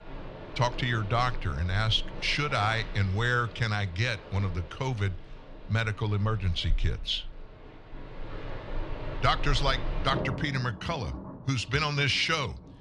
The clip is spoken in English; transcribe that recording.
talk to your doctor and ask, should I and where can I get one of the COVID medical emergency kits? Doctors like Dr. Peter McCullough, who's been on this show,